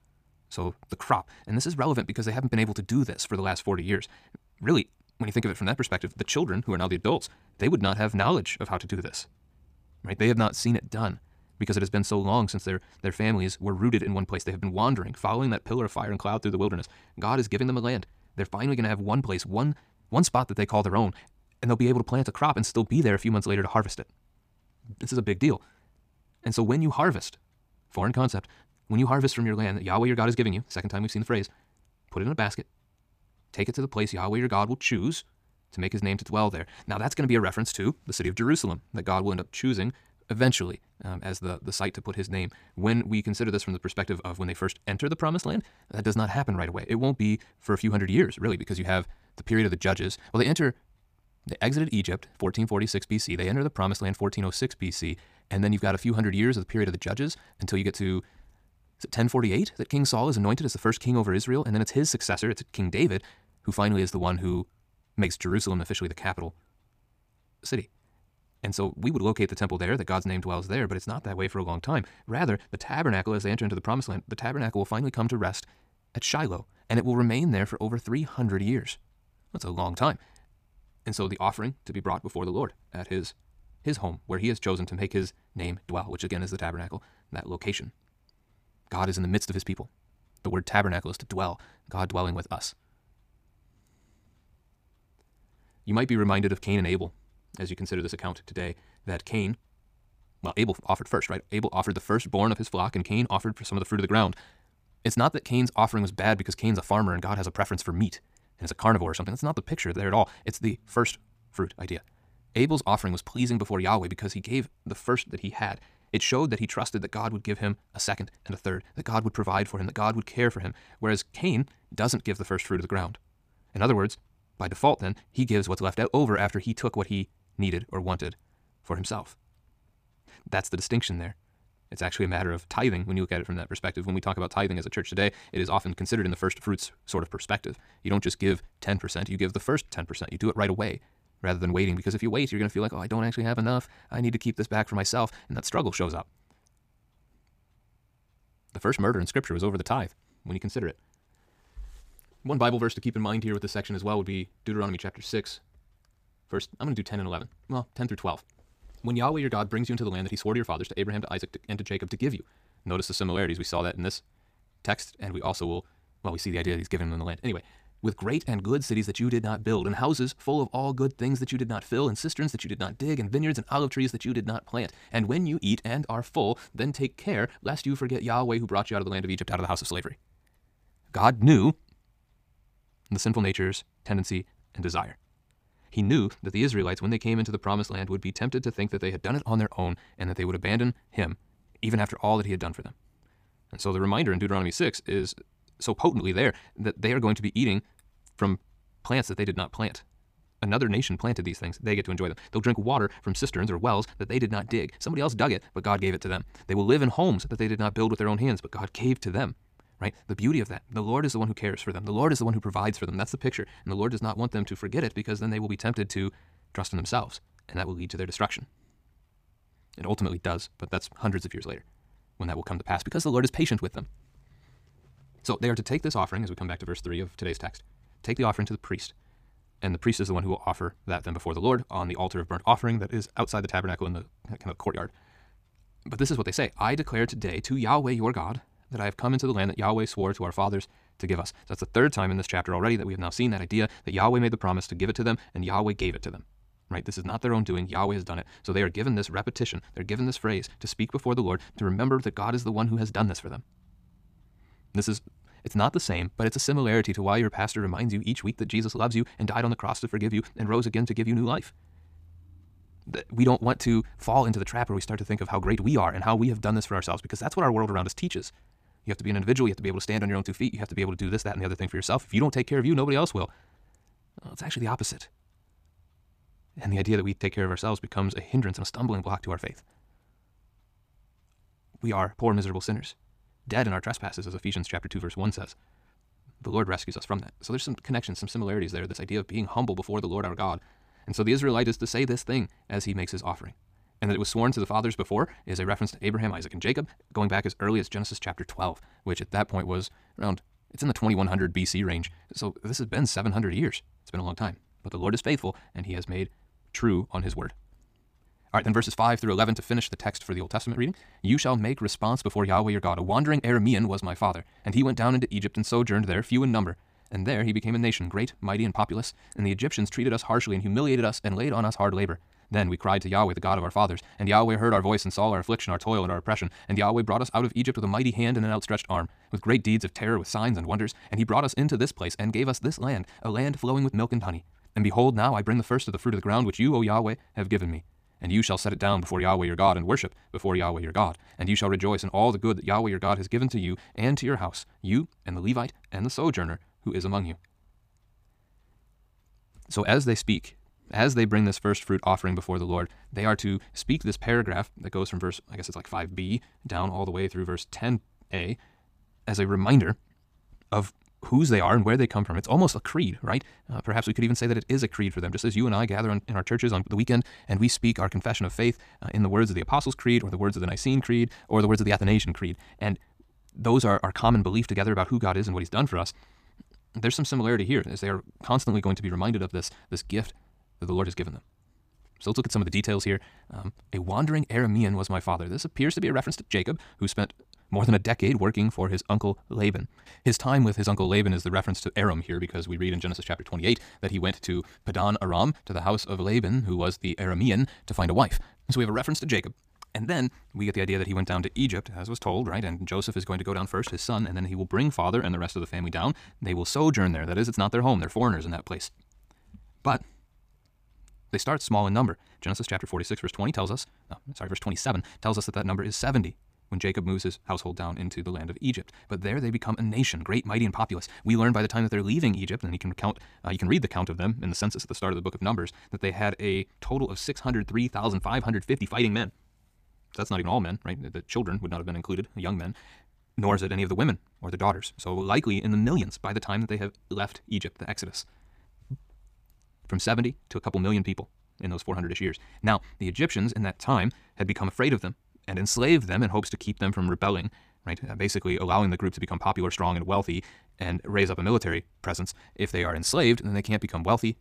so the crop, and this is relevant because they haven't been able to do this for the last forty years. Really, when you think of it from that perspective, the children who are now the adults, they would not have knowledge of how to do this. Right? They have not seen it done, because it has been so long since they're their families were rooted in one place they have been wandering following that pillar of fire and cloud through the wilderness god is giving them a land they're finally going to have one place one one spot that they call their own and they'll be able to plant a crop and still be there a few months later to harvest it this is a big deal and so when you harvest foreign concept when you harvest from your land that Yahweh your God is giving you, the second time we've seen the phrase, put it in a basket, take it to the place Yahweh your God will choose to make his name to dwell there. Now that's going to be a reference to the city of Jerusalem that God will end up choosing eventually um, as the, the site to put his name. When we consider this from the perspective of when they first enter the promised land, that does not happen right away. It won't be for a few hundred years, really, because you have the period of the judges. Well, they enter, they exited Egypt, fourteen forty six B C. They enter the promised land, fourteen o six B C., and then you've got a few hundred years of the period of the judges until you get to ten forty eight. That King Saul is anointed as the first king over Israel, and then it's his successor. It's King David. Who finally is the one who makes Jerusalem officially the capital city? And so we would locate the temple there, that God's name dwells there, but it's not that way for a long time. Rather, the tabernacle, as they enter into the promised land, the tabernacle will finally come to rest at Shiloh, and it will remain there for over 300 years. That's a long time and so the offering to be brought before the lord at his his home where he has chosen to make his name dwell which again is the tabernacle that location god is in the midst of his people the word tabernacle is to dwell god dwelling with us you might be reminded of cain and abel as you consider this account today, that Cain, well, Abel offered first, right? Abel offered the firstborn of his flock, and Cain offered some of the fruit of the ground. It's not that Cain's offering was bad because Cain's a farmer and God has a preference for meat and is a carnivore or something. That's not the picture there at all. It's the first fruit idea. Abel's offering was pleasing before Yahweh because he gave. The first that he had. It showed that he trusted that God would give him a second and a third, that God would provide for him, that God would care for him, whereas Cain doesn't give the first fruit of the ground. In other words, by default, then, he gives what's left out over after he took what he needed or wanted for himself. That's the distinction there. It's actually a matter of tithing when you look at it from that perspective. When we talk about tithing as a church today, it is often considered in the first fruits sort of perspective. You don't just give 10%, you give the first 10%. You do it right away rather than waiting, because if you wait, you're going to feel like, oh, I don't actually have enough. I need to keep this back for myself. And that struggle shows up. The first murder in Scripture was over the tithe, when you consider it. One Bible verse to keep in mind here with this section as well would be Deuteronomy chapter 6. First, I'm going to do 10 and 11. Well, 10 through 12. When Yahweh your God brings you into the land that he swore to your fathers, to Abraham, to Isaac, to, and to Jacob, to give you. Notice the similarities. We saw that in this text, and we also will. Well, we see the idea that He's given them in the land. anyway, with great and good cities that you did not build, and houses full of all good things that you did not fill and cisterns that you did not dig, and vineyards and olive trees that you did not plant. and when you eat and are full, then take care lest you forget Yahweh who brought you out of the land of Egypt out of the house of slavery. God knew. And the sinful natures, tendency, and desire. He knew that the Israelites, when they came into the promised land, would be tempted to think that they had done it on their own and that they would abandon him, even after all that he had done for them. And so the reminder in Deuteronomy 6 is so potently there that they are going to be eating from plants that they did not plant. Another nation planted these things, they get to enjoy them. They'll drink water from cisterns or wells that they did not dig. Somebody else dug it, but God gave it to them. They will live in homes that they did not build with their own hands, but God gave to them. Right? The beauty of that the Lord is the one who cares for them, the Lord is the one who provides for them. That's the picture. And the Lord does not want them to forget it because then they will be tempted to trust in themselves. And that will lead to their destruction. It ultimately does, but that's hundreds of years later when that will come to pass because the Lord is patient with them. So they are to take this offering, as we come back to verse 3 of today's text, take the offering to the priest. And the priest is the one who will offer that then before the Lord on the altar of burnt offering that is outside the tabernacle in the kind of the courtyard. But this is what they say I declare today to Yahweh your God that I have come into the land that Yahweh swore to our fathers to give us. So that's the third time in this chapter already that we have now seen that idea that Yahweh made the promise to give it to them, and Yahweh gave it to them. Right, this is not their own doing, Yahweh has done it. So they are given this repetition, they're given this phrase to speak before the Lord to remember that God is the one who has done this for them. This is it's not the same, but it's a similarity to why your pastor reminds you each week that Jesus loves you and died on the cross to forgive you and rose again to give you new life. That we don't want to. Fall into the trap where we start to think of how great we are and how we have done this for ourselves because that's what our world around us teaches. You have to be an individual, you have to be able to stand on your own two feet, you have to be able to do this, that, and the other thing for yourself. If you don't take care of you, nobody else will. Well, it's actually the opposite. And the idea that we take care of ourselves becomes a hindrance and a stumbling block to our faith. we are poor miserable sinners dead in our trespasses as ephesians chapter 2 verse 1 says the lord rescues us from that so there's some connections some similarities there this idea of being humble before the lord our god and so the israelite is to say this thing as he makes his offering and that it was sworn to the fathers before is a reference to abraham isaac and jacob going back as early as genesis chapter 12 which at that point was around, it's in the 2100 BC range. So this has been 700 years. It's been a long time. But the Lord is faithful and he has made true on his word. All right, then verses 5 through 11 to finish the text for the Old Testament reading. You shall make response before Yahweh your God. A wandering Aramean was my father. And he went down into Egypt and sojourned there, few in number. And there he became a nation, great, mighty, and populous. And the Egyptians treated us harshly, and humiliated us, and laid on us hard labor. Then we cried to Yahweh, the God of our fathers. And Yahweh heard our voice, and saw our affliction, our toil, and our oppression. And Yahweh brought us out of Egypt with a mighty hand and an outstretched arm. With great deeds of terror, with signs and wonders, and he brought us into this place, and gave us this land, a land flowing with milk and honey. And behold, now I bring the first of the fruit of the ground which you, O Yahweh, have given me. And you shall set it down before Yahweh your God, and worship before Yahweh your God. And you shall rejoice in all the good that Yahweh your God has given to you and to your house, you and the Levite and the sojourner. Is among you. So as they speak, as they bring this first fruit offering before the Lord, they are to speak this paragraph that goes from verse, I guess it's like 5b, down all the way through verse 10a, as a reminder of whose they are and where they come from. It's almost a creed, right? Uh, perhaps we could even say that it is a creed for them, just as you and I gather on, in our churches on the weekend and we speak our confession of faith uh, in the words of the Apostles' Creed or the words of the Nicene Creed or the words of the Athanasian Creed. And those are our common belief together about who God is and what He's done for us. There's some similarity here as they are constantly going to be reminded of this, this gift. That the Lord has given them. So let's look at some of the details here. Um, a wandering Aramean was my father. This appears to be a reference to Jacob, who spent more than a decade working for his uncle Laban. His time with his uncle Laban is the reference to Aram here, because we read in Genesis chapter 28 that he went to Padan Aram to the house of Laban, who was the Aramean. To find a wife. So we have a reference to Jacob, and then we get the idea that he went down to Egypt, as was told, right? And Joseph is going to go down first, his son, and then he will bring father and the rest of the family down. They will sojourn there. That is, it's not their home. They're foreigners in that place. But they start small in number. Genesis chapter 46, verse 20 tells us. Oh, sorry, verse twenty-seven tells us that that number is seventy when Jacob moves his household down into the land of Egypt. But there they become a nation, great, mighty, and populous. We learn by the time that they're leaving Egypt, and you can count, uh, you can read the count of them in the census at the start of the book of Numbers, that they had a total of six hundred three thousand five hundred fifty fighting men. So that's not even all men, right? The children would not have been included, young men, nor is it any of the women or the daughters. So, likely in the millions by the time that they have left Egypt, the Exodus, from 70 to a couple million people in those 400 ish years. Now, the Egyptians in that time had become afraid of them and enslaved them in hopes to keep them from rebelling. Right? Uh, basically, allowing the group to become popular, strong, and wealthy and raise up a military presence. If they are enslaved, then they can't become wealthy